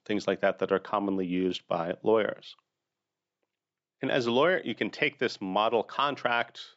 things like that that are commonly used by lawyers. And as a lawyer, you can take this model contract,